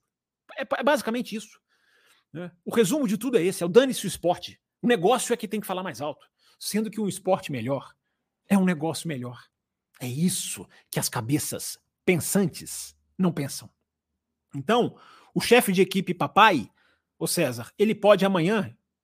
é basicamente isso. É. O resumo de tudo é esse: é o Dane-se o esporte. O negócio é que tem que falar mais alto. Sendo que um esporte melhor é um negócio melhor. É isso que as cabeças pensantes não pensam. Então, o chefe de equipe papai, o César, ele pode amanhã,